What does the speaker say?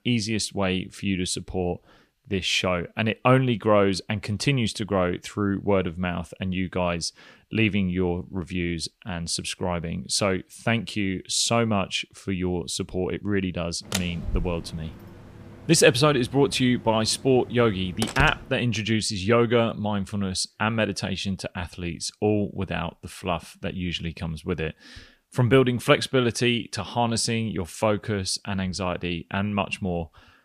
easiest way for you to support this show, and it only grows and continues to grow through word of mouth and you guys leaving your reviews and subscribing. So, thank you so much for your support. It really does mean the world to me. This episode is brought to you by Sport Yogi, the app that introduces yoga, mindfulness, and meditation to athletes all without the fluff that usually comes with it. From building flexibility to harnessing your focus and anxiety and much more,